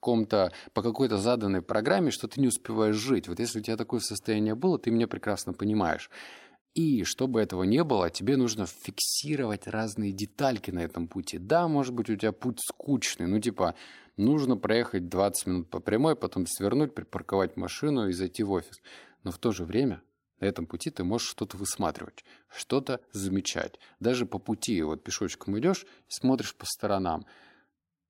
по какой-то заданной программе, что ты не успеваешь жить. Вот если у тебя такое состояние было, ты меня прекрасно понимаешь. И чтобы этого не было, тебе нужно фиксировать разные детальки на этом пути. Да, может быть у тебя путь скучный, ну типа, нужно проехать 20 минут по прямой, потом свернуть, припарковать машину и зайти в офис. Но в то же время на этом пути ты можешь что-то высматривать, что-то замечать. Даже по пути, вот пешочком идешь, смотришь по сторонам.